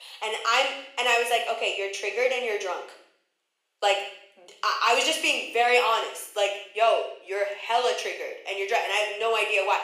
and i'm and i was like okay you're triggered and you're drunk like i, I was just being very honest like yo you're hella triggered and you're drunk and i have no idea why